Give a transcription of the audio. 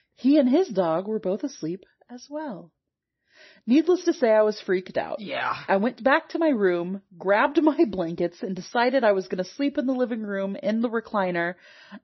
he and his dog were both asleep as well. Needless to say I was freaked out. Yeah. I went back to my room, grabbed my blankets, and decided I was gonna sleep in the living room in the recliner,